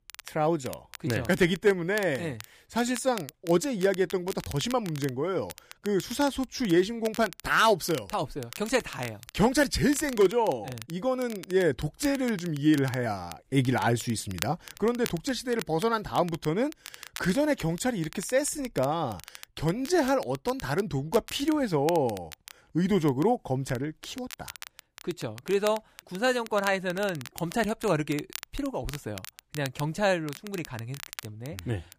트라우저가 그렇죠. 네, 되기 때문에 네. 사실상 어제 이야기했던 것보다 더 심한 문제인 거예요. 그 수사 소추 예심 공판 다 없어요. 다 없어요. 경찰이 다 해요. 경찰이 제일 센 거죠. 네. 이거는 예, 독재를 좀 이해를 해야 얘기를 알수 있습니다. 그런데 독재 시대를 벗어난 다음부터는 그 전에 경찰이 이렇게 셌으니까 견제할 어떤 다른 도구가 필요해서 의도적으로 검찰을 키웠다. 그렇죠. 그래서 군사 정권 하에서는 검찰 협조가 이렇게 필요가 없었어요. 그냥 경찰로 충분히 가능했기 때문에.